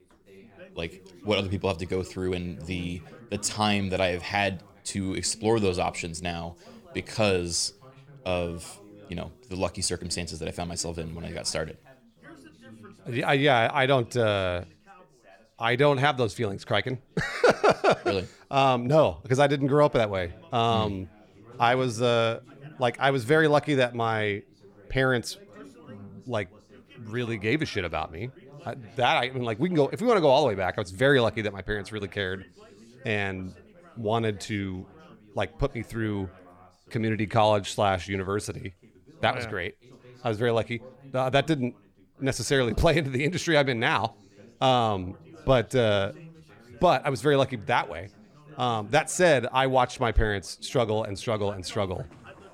like what other people have to go through, and the the time that I have had to explore those options now, because of you know the lucky circumstances that I found myself in when I got started. Yeah, I, yeah, I don't, uh, I don't have those feelings, Kraken. really? um, no, because I didn't grow up that way. Um, mm-hmm. I was uh, like, I was very lucky that my parents like really gave a shit about me. Uh, that I mean, like we can go if we want to go all the way back. I was very lucky that my parents really cared and wanted to like put me through community college slash university. That oh, yeah. was great. I was very lucky. Uh, that didn't necessarily play into the industry I'm in now. Um, but uh, but I was very lucky that way. Um, that said, I watched my parents struggle and struggle and struggle,